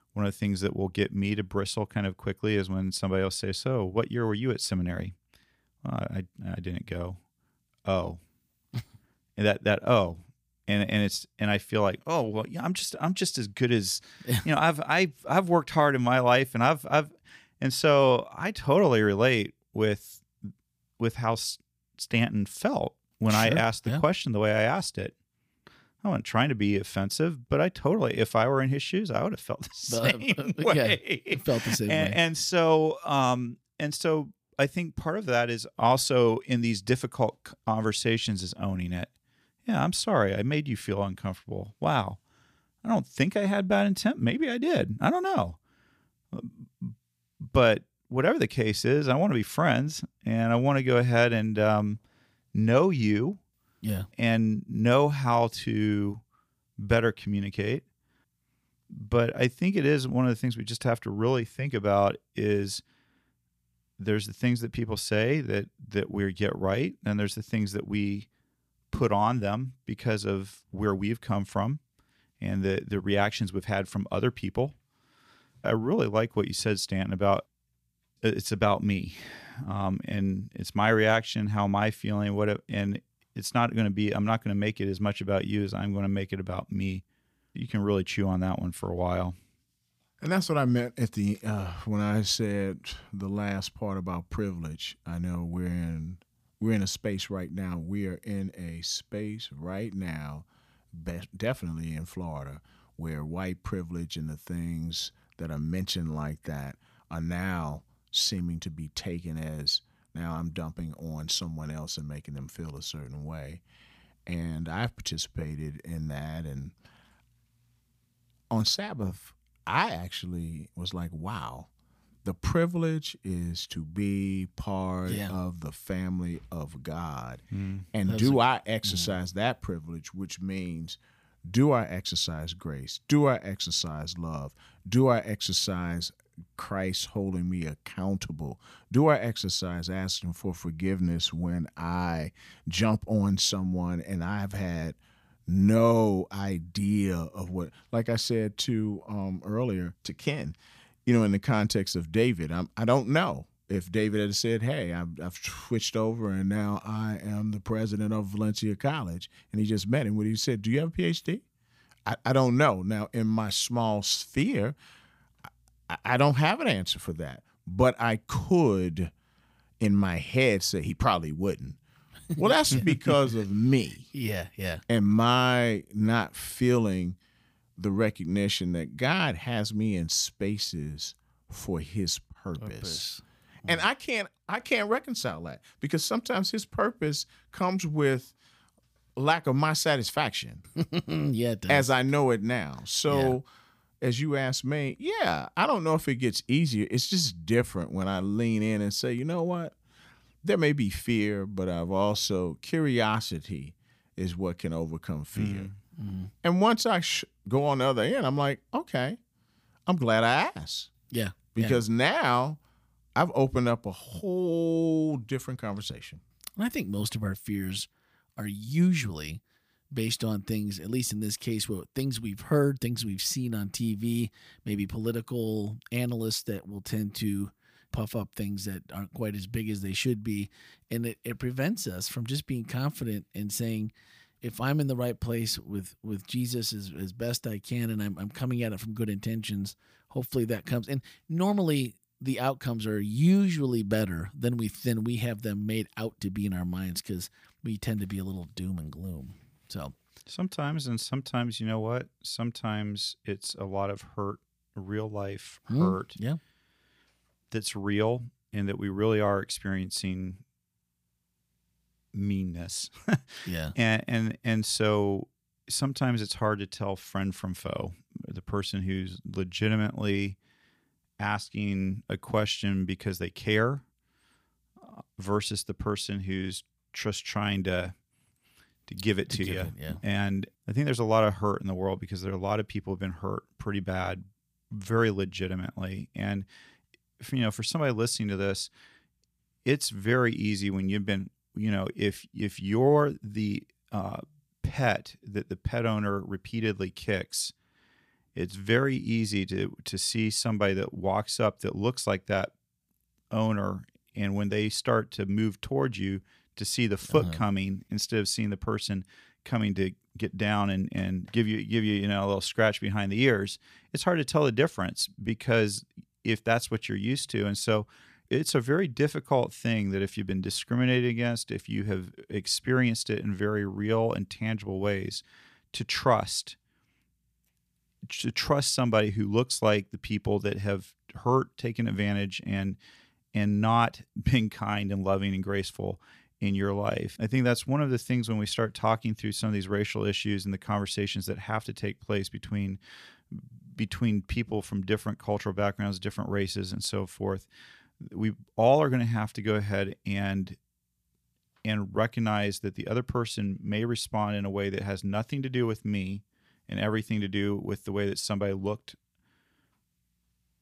one of the things that will get me to bristle kind of quickly is when somebody else says, "So, what year were you at seminary?" Well, I, I didn't go, oh, and that that oh, and and it's and I feel like oh well yeah, I'm just I'm just as good as yeah. you know I've I've I've worked hard in my life and I've I've and so I totally relate with with how Stanton felt when sure. I asked the yeah. question the way I asked it. I wasn't trying to be offensive, but I totally, if I were in his shoes, I would have felt the but, same uh, way. Yeah, felt the same and, way, and so um and so. I think part of that is also in these difficult conversations is owning it. Yeah, I'm sorry. I made you feel uncomfortable. Wow. I don't think I had bad intent. Maybe I did. I don't know. But whatever the case is, I want to be friends and I want to go ahead and um, know you yeah. and know how to better communicate. But I think it is one of the things we just have to really think about is. There's the things that people say that that we get right, and there's the things that we put on them because of where we've come from and the the reactions we've had from other people. I really like what you said, Stanton, about it's about me. Um, And it's my reaction, how am I feeling, and it's not going to be, I'm not going to make it as much about you as I'm going to make it about me. You can really chew on that one for a while. And that's what I meant at the uh, when I said the last part about privilege. I know we're in we're in a space right now. We are in a space right now, be- definitely in Florida, where white privilege and the things that are mentioned like that are now seeming to be taken as now I'm dumping on someone else and making them feel a certain way, and I've participated in that and on Sabbath. I actually was like, wow, the privilege is to be part yeah. of the family of God. Mm, and do like, I exercise yeah. that privilege? Which means, do I exercise grace? Do I exercise love? Do I exercise Christ holding me accountable? Do I exercise asking for forgiveness when I jump on someone and I've had. No idea of what, like I said to um, earlier to Ken, you know, in the context of David. I'm, I don't know if David had said, "Hey, I'm, I've switched over and now I am the president of Valencia College," and he just met him. What he have said, "Do you have a PhD?" I, I don't know. Now, in my small sphere, I, I don't have an answer for that, but I could, in my head, say he probably wouldn't. Well, that's because of me, yeah, yeah, and my not feeling the recognition that God has me in spaces for His purpose, purpose. and I can't, I can't reconcile that because sometimes His purpose comes with lack of my satisfaction, yeah, it does. as I know it now. So, yeah. as you ask me, yeah, I don't know if it gets easier. It's just different when I lean in and say, you know what there may be fear but i've also curiosity is what can overcome fear mm-hmm. and once i sh- go on the other end i'm like okay i'm glad i asked yeah because yeah. now i've opened up a whole different conversation and i think most of our fears are usually based on things at least in this case where things we've heard things we've seen on tv maybe political analysts that will tend to puff up things that aren't quite as big as they should be and it, it prevents us from just being confident and saying if i'm in the right place with with jesus as, as best i can and I'm, I'm coming at it from good intentions hopefully that comes and normally the outcomes are usually better than we than we have them made out to be in our minds because we tend to be a little doom and gloom so sometimes and sometimes you know what sometimes it's a lot of hurt real life mm-hmm. hurt yeah that's real and that we really are experiencing meanness. yeah. And, and, and so sometimes it's hard to tell friend from foe, the person who's legitimately asking a question because they care uh, versus the person who's just trying to, to give it to, to you. It, yeah. And I think there's a lot of hurt in the world because there are a lot of people have been hurt pretty bad, very legitimately. And, you know, for somebody listening to this, it's very easy when you've been, you know, if if you're the uh, pet that the pet owner repeatedly kicks, it's very easy to to see somebody that walks up that looks like that owner, and when they start to move towards you to see the foot uh-huh. coming instead of seeing the person coming to get down and and give you give you you know a little scratch behind the ears, it's hard to tell the difference because if that's what you're used to. And so it's a very difficult thing that if you've been discriminated against, if you have experienced it in very real and tangible ways, to trust to trust somebody who looks like the people that have hurt, taken advantage, and and not been kind and loving and graceful in your life. I think that's one of the things when we start talking through some of these racial issues and the conversations that have to take place between between people from different cultural backgrounds, different races and so forth. We all are going to have to go ahead and and recognize that the other person may respond in a way that has nothing to do with me and everything to do with the way that somebody looked